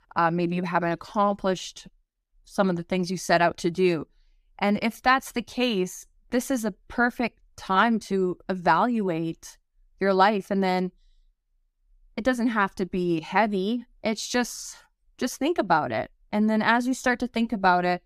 uh, maybe you haven't accomplished some of the things you set out to do and if that's the case this is a perfect time to evaluate your life and then it doesn't have to be heavy. It's just, just think about it. And then as you start to think about it,